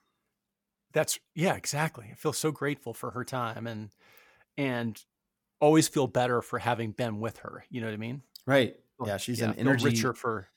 that's yeah exactly I feel so grateful for her time and and always feel better for having been with her, you know what i mean? Right. Yeah, she's yeah, an energy richer for-